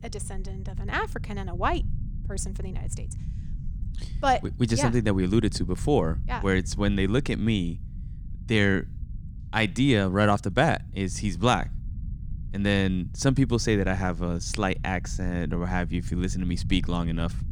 a descendant of an African and a white person for the United States. but which yeah. is something that we alluded to before yeah. where it's when they look at me, their idea right off the bat is he's black. And then some people say that I have a slight accent or what have you. If you listen to me speak long enough,